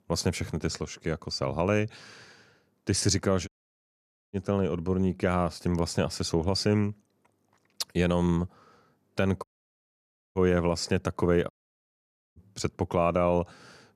vlastně všechny ty složky jako selhaly. Ty jsi říkal, že nespochybnitelný odborník. Já s tím vlastně asi souhlasím, jenom, ten konec celého je vlastně takový, asi předpokládal,